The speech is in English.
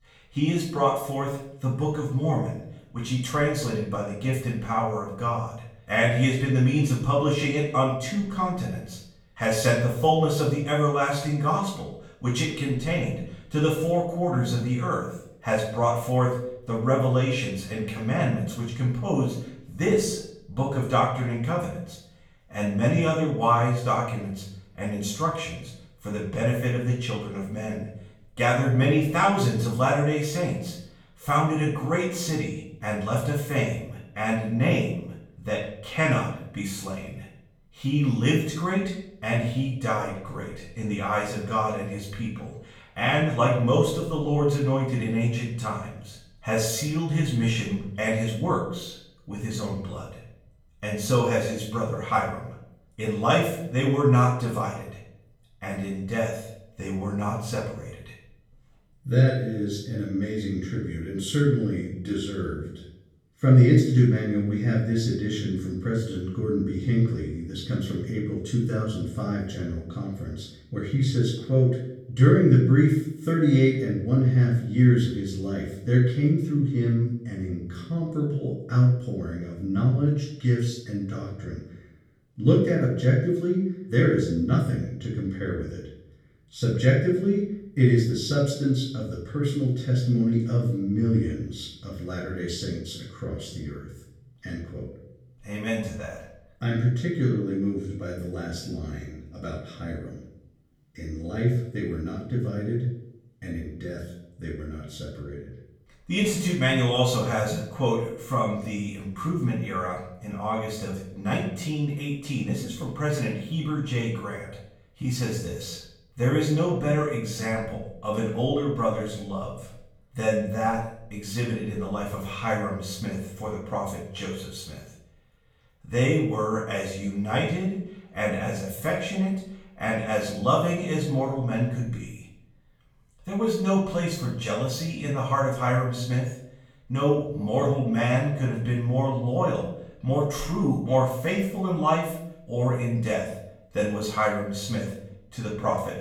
he has brought forth the Book of Mormon, which he translated by the gift and power of God, and he has been the means of publishing it on two continents, has sent the fullness of the everlasting Gospel, which it contained, to the four quarters of the earth, has brought forth the revelations and commandments which compose this Book of Doctrine and Covenants, and many other wise documents and instructions. For the benefit of the children of men, gathered many thousands of Latter day Saints, founded a great city, and left a fame and name that cannot be slain. He lived great and he died great in the eyes of God and his people, and, like most of the Lord's anointed in ancient times, has sealed his mission and his works with his own blood. And so has his brother Hiram. In life they were not divided. And in death, they were not separated. That is an amazing tribute, and certainly deserved. From the institute manual, we have this edition from President Gordon B. Hinckley. This comes from April two thousand five general conference, where he says, quote, "During the brief thirty-eight and one-half years of his life, there came through him an incomparable outpouring of knowledge, gifts, and doctrine." looked at objectively there is nothing to compare with it subjectively it is the substance of the personal testimony of millions of latter-day saints across the earth End quote. "amen to that i'm particularly moved by the last line about hiram in life they were not divided and in death they were not separated the Institute manual also has a quote from the Improvement Era in August of 1918. This is from President Heber J. Grant. He says this There is no better example of an older brother's love than that exhibited in the life of Hiram Smith for the prophet Joseph Smith. They were as united and as affectionate and as loving as mortal men could be. There was no place for jealousy in the heart of Hiram Smith. No mortal man could have been more loyal, more true, more faithful in life or in death than was Hiram Smith to the prophet